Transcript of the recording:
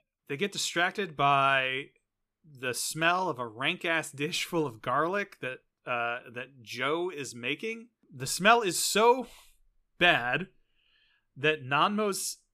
they get distracted by the smell of a rank ass dish full of garlic that uh, that Joe is making. The smell is so bad that Nanmo's